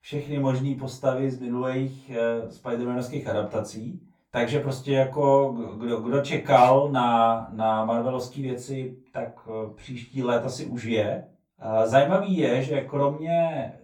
všechny možné postavy z minulých Spider-Manovských adaptací. Takže prostě, jako kdo, kdo čekal na, na marvelovské věci, tak příští léta si užije. Zajímavý je, že kromě